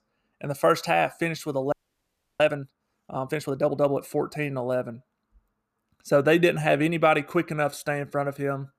in the first half. Finished with eleven, um, finished with a double double at fourteen and eleven. So, they didn't have anybody quick enough stay in front of him.